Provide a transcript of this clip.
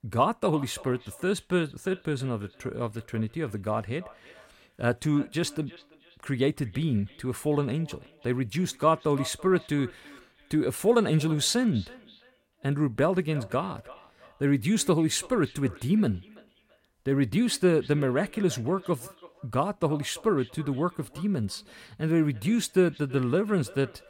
god the holy spirit the third, per- the third person of the tr- of the trinity of the godhead uh, to just a created being to a fallen angel they reduced god the holy spirit to to a fallen angel who sinned and rebelled against god they reduced the holy spirit to a demon they reduced the the miraculous work of god the holy spirit to the work of demons and they reduced the, the deliverance that